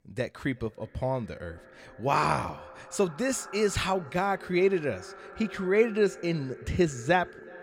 that creepeth upon the earth. Wow. So this is how God created us. He created us in his zap